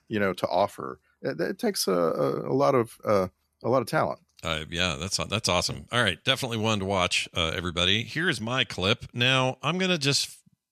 you know, to offer. It, it takes a, a lot of uh, a lot of talent. Uh, yeah, that's that's awesome. All right, definitely one to watch. Uh, everybody, here is my clip. Now I'm gonna just